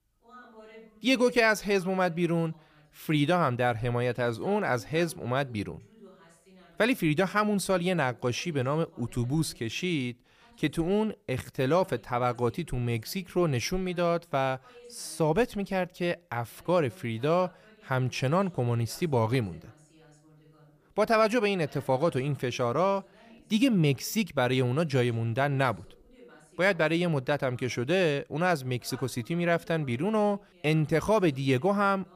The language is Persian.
دیگو که از حزب اومد بیرون فریدا هم در حمایت از اون از حزب اومد بیرون ولی فریدا همون سال یه نقاشی به نام اتوبوس کشید که تو اون اختلاف طبقاتی تو مکزیک رو نشون میداد و ثابت میکرد که افکار فریدا همچنان کمونیستی باقی مونده. با توجه به این اتفاقات و این فشارا دیگه مکزیک برای اونا جای موندن نبود. باید برای یه مدت هم که شده اونا از مکزیکو سیتی می رفتن بیرون و انتخاب دیگو هم